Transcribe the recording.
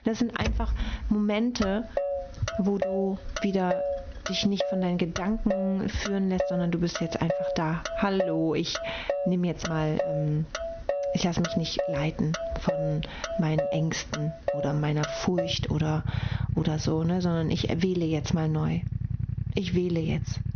Das sind einfach Momente, wo du wieder dich nicht von deinen Gedanken führen lässt, sondern du bist jetzt einfach da. Hallo, ich nehme jetzt mal. Ich lasse mich nicht leiten von meinen Ängsten oder meiner Furcht oder oder so, ne? Sondern ich wähle jetzt mal neu. Ich wähle jetzt.